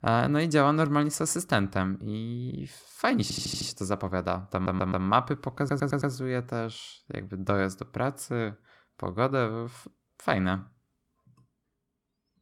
No i działa normalnie z asystentem i fajnie się to zapowiada. Tam mapy pokazuje też, jakby dojazd do pracy, pogodę. Fajne.